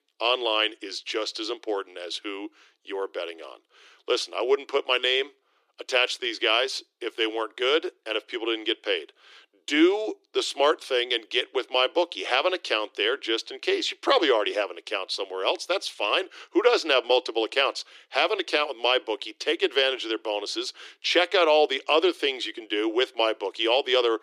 online is just as important as who you're betting on. Listen, I wouldn't put my name attached to these guys if they weren't good and if people didn't get paid do the smart thing and get with my bookie have an account there just in case you probably already have an account somewhere else that's fine who doesn't have multiple accounts have an account with my bookie take advantage of their bonuses check out all the other things you can do with my bookie all the other